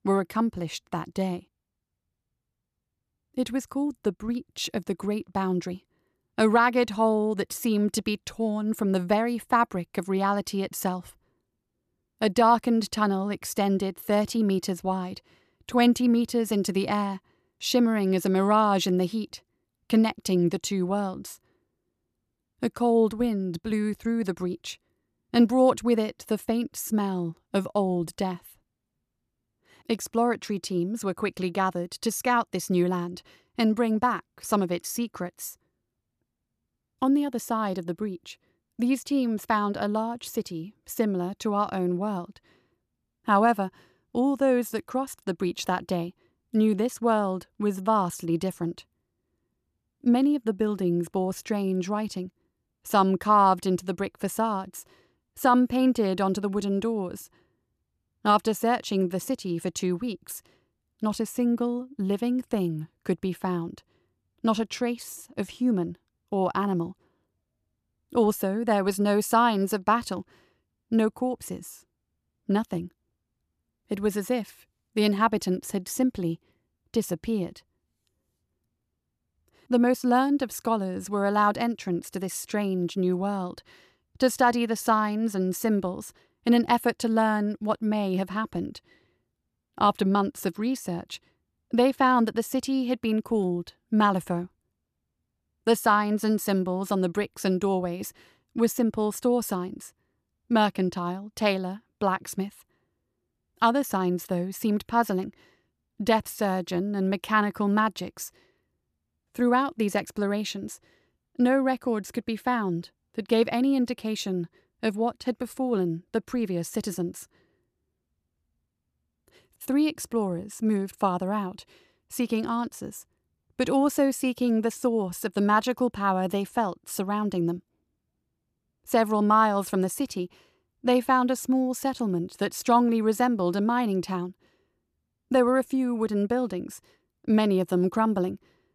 were accomplished that day. It was called the Breach of the Great Boundary. A ragged hole that seemed to be torn from the very fabric of reality itself. A darkened tunnel extended thirty meters wide, twenty meters into the air, shimmering as a mirage in the heat, connecting the two worlds. A cold wind blew through the breach, and brought with it the faint smell of old death. Exploratory teams were quickly gathered to scout this new land and bring back some of its secrets. On the other side of the breach, these teams found a large city similar to our own world. However, all those that crossed the breach that day knew this world was vastly different. Many of the buildings bore strange writing, some carved into the brick facades, some painted onto the wooden doors. After searching the city for two weeks, not a single living thing could be found, not a trace of human. Or animal. Also, there was no signs of battle, no corpses, nothing. It was as if the inhabitants had simply disappeared. The most learned of scholars were allowed entrance to this strange new world, to study the signs and symbols in an effort to learn what may have happened. After months of research, they found that the city had been called Malifaux. The signs and symbols on the bricks and doorways were simple store signs mercantile, tailor, blacksmith. Other signs, though, seemed puzzling death surgeon and mechanical magics. Throughout these explorations, no records could be found that gave any indication of what had befallen the previous citizens. Three explorers moved farther out, seeking answers. But also seeking the source of the magical power they felt surrounding them. Several miles from the city they found a small settlement that strongly resembled a mining town. There were a few wooden buildings, many of them crumbling.